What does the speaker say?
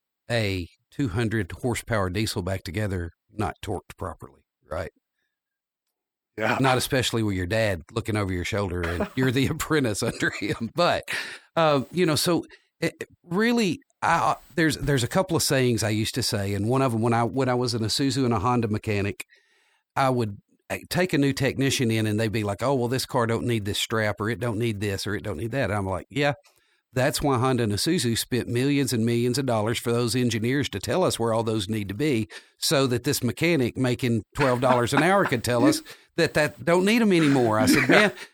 a 200 horsepower diesel back together not torqued properly, right? Yeah. Not man. especially with your dad looking over your shoulder and you're the apprentice under him, but uh, you know so. It really, I, there's there's a couple of sayings I used to say, and one of them when I when I was an Isuzu and a Honda mechanic, I would take a new technician in, and they'd be like, "Oh, well, this car don't need this strap, or it don't need this, or it don't need that." And I'm like, "Yeah, that's why Honda and Isuzu spent millions and millions of dollars for those engineers to tell us where all those need to be, so that this mechanic making twelve dollars an hour could tell us that that don't need them anymore." I said, "Man,